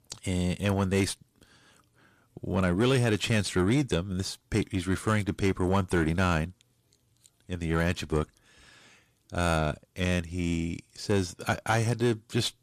and, and when they, when I really had a chance to read them, and this he's referring to paper one thirty nine, in the Urantia Book, uh, and he says I, I had to just